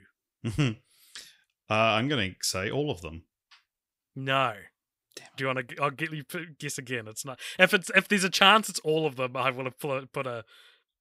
I'm going to say all of them. No. Damn do you want to? I'll guess again. It's not if it's if there's a chance. It's all of them. I want to put a